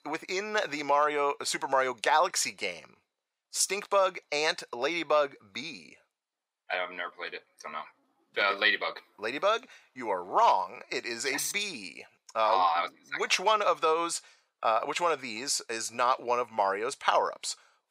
within the mario super mario galaxy game stink bug ant ladybug b i have never played it i so don't know the ladybug. Okay. Ladybug? You are wrong. It is a bee. Uh, oh, exactly which one right. of those, uh, which one of these is not one of Mario's power ups?